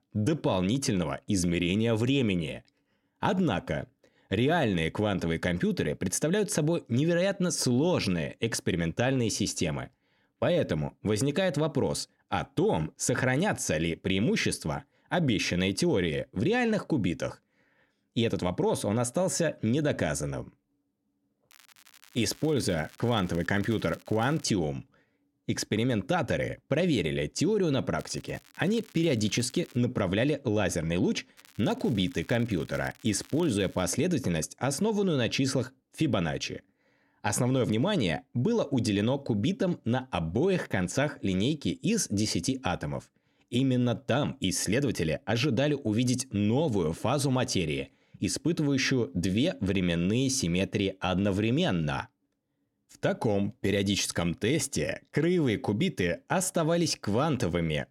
дополнительного измерения времени. Однако, реальные квантовые компьютеры представляют собой невероятно сложные экспериментальные системы. Поэтому возникает вопрос о том, сохранятся ли преимущества обещанной теории в реальных кубитах, и этот вопрос он остался недоказанным. Используя квантовый компьютер Quantium, экспериментаторы проверили теорию на практике. Они периодически направляли лазерный луч на кубиты компьютера, используя последовательность, основанную на числах Фибоначчи. Основное внимание было уделено кубитам на обоих концах линейки из 10 атомов. Именно там исследователи ожидали увидеть новую фазу материи — испытывающую две временные симметрии одновременно. В таком периодическом тесте кривые кубиты оставались квантовыми